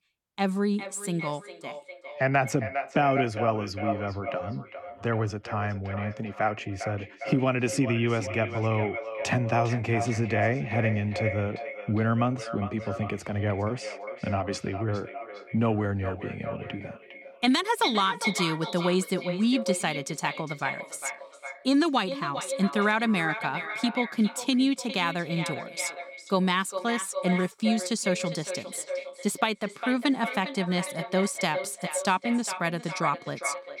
every single day. And that's about as well as we've ever done. There was a time when Anthony Fauci said he wanted to see the US get below 10,000 cases a day heading into the winter months when people think it's going to get worse. And obviously, we're nowhere near being able to do that. And that has a lot to do with the ways that we've decided to tackle the virus. In the White House and throughout America, people continue to gather indoors, go maskless, and refuse to social distance, despite the proven effectiveness of those steps at stopping the spread of the droplets.